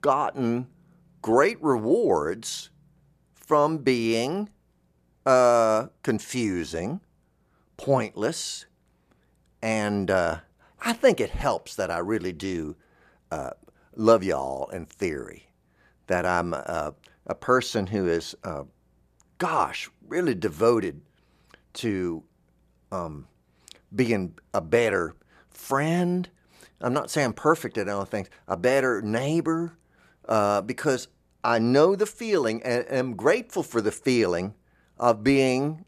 gotten great rewards from being uh confusing pointless and uh, i think it helps that i really do uh, Love y'all in theory. That I'm a, a person who is, uh, gosh, really devoted to um, being a better friend. I'm not saying perfect at all things. A better neighbor uh, because I know the feeling and am grateful for the feeling of being